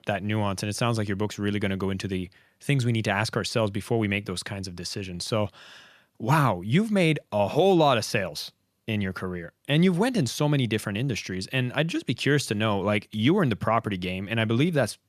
that nuance and it sounds like your book's really going to go into the things we need to ask ourselves before we make those kinds of decisions so wow you've made a whole lot of sales in your career. And you've went in so many different industries and I'd just be curious to know like you were in the property game and I believe that's